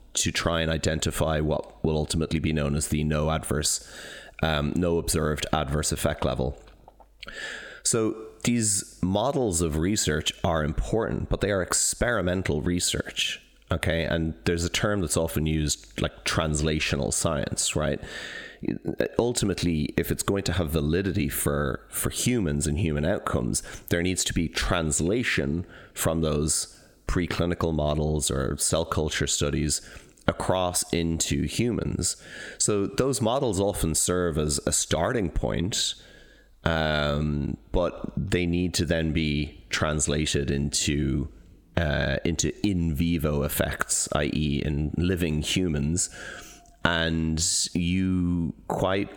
to try and identify what will ultimately be known as the no adverse, um, no observed adverse effect level. So. These models of research are important, but they are experimental research. Okay, and there's a term that's often used like translational science, right? Ultimately, if it's going to have validity for, for humans and human outcomes, there needs to be translation from those preclinical models or cell culture studies across into humans. So, those models often serve as a starting point. Um, but they need to then be translated into uh, into in vivo effects, i.e., in living humans. And you quite